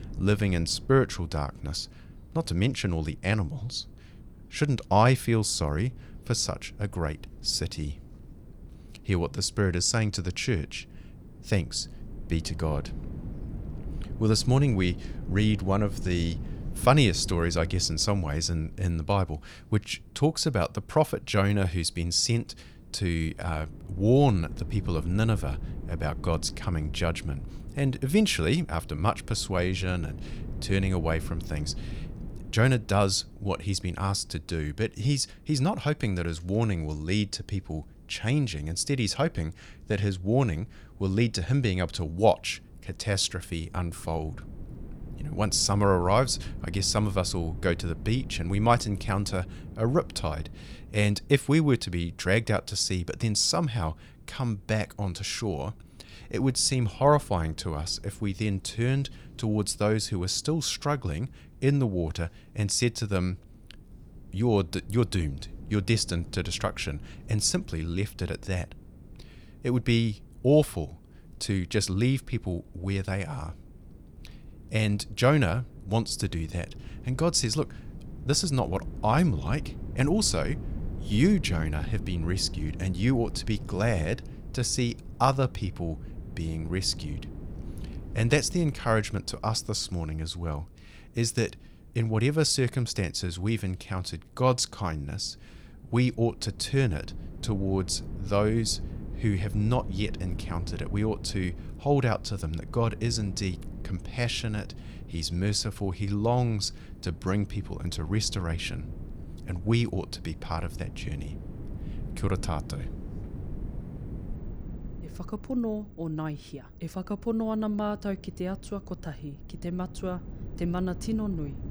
living in spiritual darkness, not to mention all the animals. Shouldn't I feel sorry for such a great city? Hear what the Spirit is saying to the church. Thanks be to God. Well, this morning we read one of the funniest stories, I guess, in some ways, in, in the Bible, which talks about the prophet Jonah who's been sent. To uh, warn the people of Nineveh about God's coming judgment. And eventually, after much persuasion and turning away from things, Jonah does what he's been asked to do. But he's, he's not hoping that his warning will lead to people changing. Instead, he's hoping that his warning will lead to him being able to watch catastrophe unfold. You know, once summer arrives, I guess some of us will go to the beach and we might encounter a riptide. And if we were to be dragged out to sea, but then somehow come back onto shore, it would seem horrifying to us if we then turned towards those who were still struggling in the water and said to them, You're, you're doomed, you're destined to destruction, and simply left it at that. It would be awful to just leave people where they are. And Jonah wants to do that. And God says, Look, this is not what I'm like. And also, you, Jonah, have been rescued, and you ought to be glad to see other people being rescued. And that's the encouragement to us this morning as well, is that in whatever circumstances we've encountered God's kindness, we ought to turn it towards those who have not yet encountered it. We ought to hold out to them that God is indeed kind compassionate he's merciful he longs to bring people into restoration and we ought to be part of that journey Kuratato. e fakapono ona hia e fakapono ana ma tauki te kite matua te manatino nui